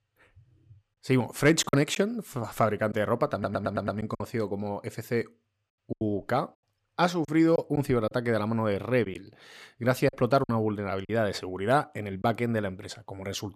Sí, bueno. French Connection, fa- fabricante de ropa, también conocido como FCUK. Ha sufrido un ciberataque de la mano de Revil, gracias a explotar una vulnerabilidad de seguridad en el backend de la empresa. Como